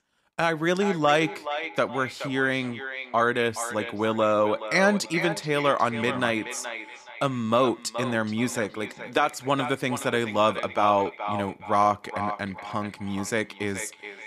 I really like that we're hearing artists like Willow and even Taylor on Midnight's emote in their music. Like that's one of the things that I love about, you know, rock and and punk music is